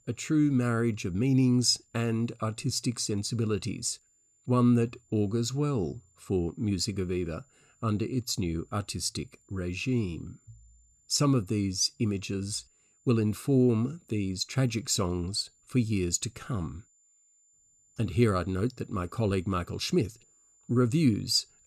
a true marriage of meanings and artistic sensibilities one that augurs well for music of under its new artistic regime some of these images will inform these tragic songs for years to come. And here I'd note that my colleague Michael Schmidt reviews